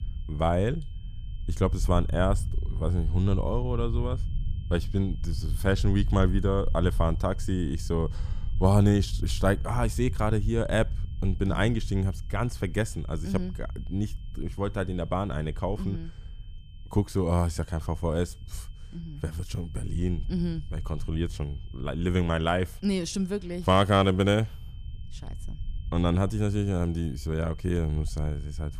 weil ich glaube, das waren erst, weiß nicht, 100 Euro oder sowas, weil ich bin, das ist Fashion Week mal wieder, alle fahren Taxi, ich so, boah, nee, ich steig, ah, oh, ich sehe gerade hier App und bin eingestiegen habe hab's ganz vergessen, also mhm. ich hab nicht, ich wollte halt in der Bahn eine kaufen, mhm. guck so, ah, oh, ist ja kein VVS, Wer wird schon in Berlin? Mhm. Wer kontrolliert schon? Living my life. Nee, das stimmt wirklich. Fahrkarte bitte. Scheiße. Und dann hatte ich natürlich, haben die, ich so, ja, okay, dann muss halt, ist halt,